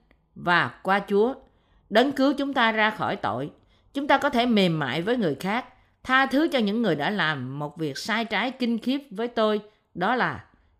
và qua chúa đấng cứu chúng ta ra khỏi tội chúng ta có thể mềm mại với người khác tha thứ cho những người đã làm một việc sai trái kinh khiếp với tôi đó là